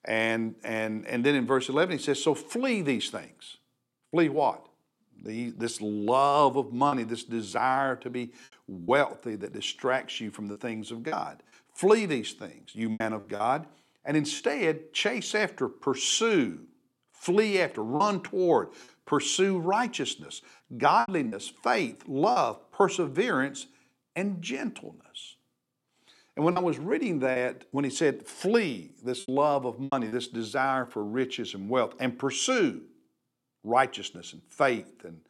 and and and then in verse 11 he says so flee these things flee what this love of money, this desire to be wealthy that distracts you from the things of God. Flee these things, you man of God, and instead chase after, pursue, flee after, run toward, pursue righteousness, godliness, faith, love, perseverance, and gentleness. And when I was reading that, when he said, Flee this love of money, this desire for riches and wealth, and pursue, Righteousness and faith and